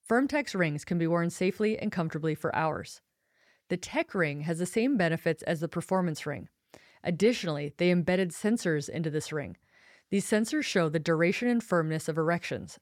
Firm rings can be worn safely and comfortably for hours. The Tech Ring has the same benefits as the Performance Ring. Additionally, they embedded sensors into this ring. These sensors show the duration and firmness of erections,